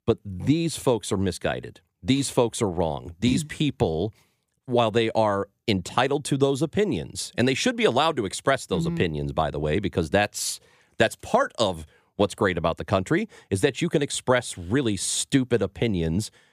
but these folks are misguided. These folks are wrong. These mm-hmm. people while they are entitled to those opinions and they should be allowed to express those mm-hmm. opinions by the way because that's that's part of what's great about the country is that you can express really stupid opinions